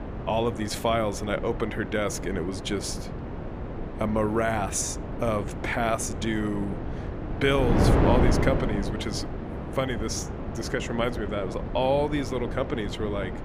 all of these files. And I opened her desk and it was just a morass of past due bills from all these companies, which is, funny this discussion reminds me of that it was all these little companies who were like